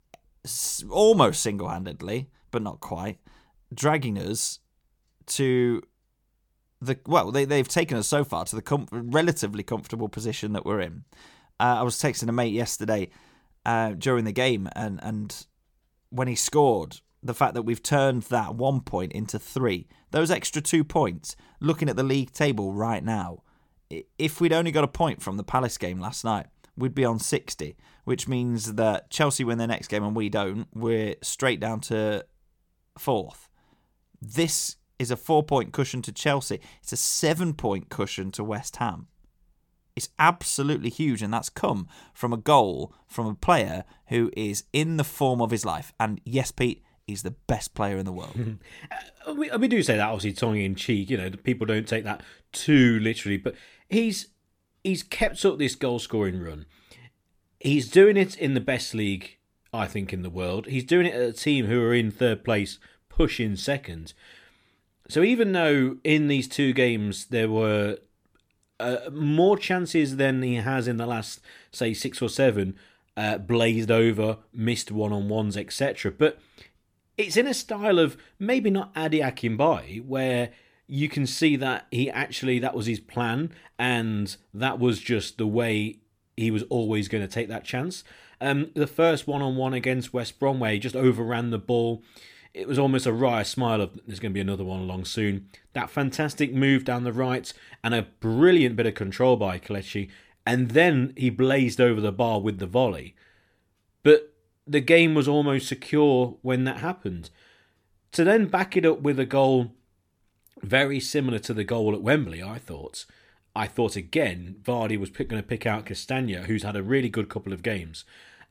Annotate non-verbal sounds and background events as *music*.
almost single-handedly but not quite dragging us to the well they, they've taken us so far to the com- relatively comfortable position that we're in. Uh, I was texting a mate yesterday uh, during the game, and, and when he scored, the fact that we've turned that one point into three, those extra two points, looking at the league table right now, if we'd only got a point from the Palace game last night, we'd be on 60, which means that Chelsea win their next game and we don't. We're straight down to fourth. This is a four point cushion to Chelsea, it's a seven point cushion to West Ham. It's absolutely huge, and that's come from a goal from a player who is in the form of his life. And yes, Pete, is the best player in the world. *laughs* we, we do say that, obviously, tongue in cheek. You know, the people don't take that too literally, but he's he's kept up this goal scoring run. He's doing it in the best league, I think, in the world. He's doing it at a team who are in third place, pushing second. So even though in these two games there were. Uh, more chances than he has in the last, say, six or seven, uh, blazed over, missed one-on-ones, etc. But it's in a style of maybe not adi by, where you can see that he actually, that was his plan, and that was just the way he was always going to take that chance. Um, the first one-on-one against West Bromway he just overran the ball, it was almost a wry smile of there's going to be another one along soon. That fantastic move down the right and a brilliant bit of control by Kalechi. And then he blazed over the bar with the volley. But the game was almost secure when that happened. To then back it up with a goal very similar to the goal at Wembley, I thought, I thought again Vardy was going to pick out Castagna, who's had a really good couple of games.